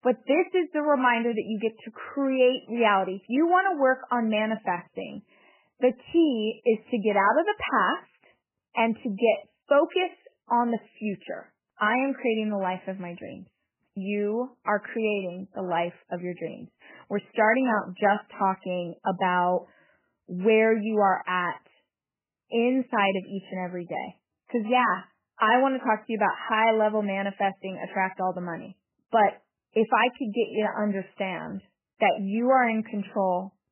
but this is the reminder that you get to create reality. If you wanna work on manifesting, the key is to get out of the past and to get focused on the future. I am creating the life of my dreams. You are creating the life of your dreams. We're starting out just talking about where you are at inside of each and every day. Because, yeah, I wanna talk to you about high level manifesting, attract all the money. But if I could get you to understand that you are in control